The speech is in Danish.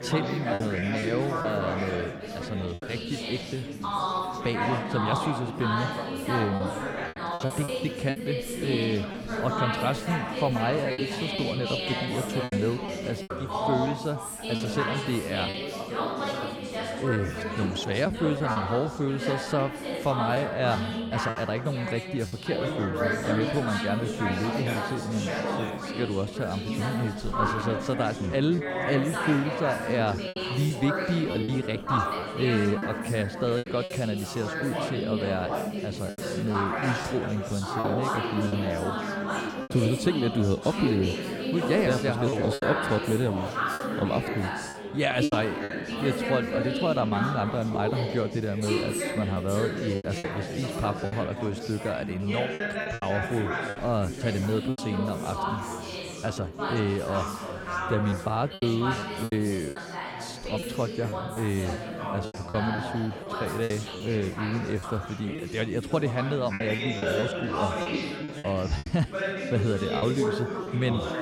og noget nerve og noget altså noget rigtigt ægte bag det som jeg synes er spændende så det det kan det og kontrasten for mig er ikke så stor netop fordi jeg tog det med altså de følelser altså selvom det er nogle svære følelser nogle hårde følelser så for mig er, altså, er der ikke nogen rigtige og forkerte følelser. Jeg er med på, at man gerne vil føle lykke hele tiden, men så skal du også tage amfetamin hele tiden. Altså, så, så der er sådan, mm. alle, alle, følelser er lige vigtige og lige rigtige, øh, og kan stadig godt kanaliseres ud til at være altså, noget udstråling på en scene, ikke? og give noget nerve. Du du så tænkt med, at du havde oplevet, But, ja, ja, på jeg stedet, har jo... og så optrådt med det om, om aftenen? Ja, altså, jeg tror, og det tror jeg, der er mange andre end mig, der har gjort det der med, at hvis man har været i, altså hvis ens parforhold er gået i stykker, er det enormt powerful at tage det med på scenen om aftenen. Altså, øh, og da min far døde, øh, optrådte jeg øh, altså på Comedy Zoo tre dage øh, ugen efter, fordi det, jeg, tror, det handlede om, at jeg ikke lige kunne overskue og, og hvad hedder det aflyse? Men, mm.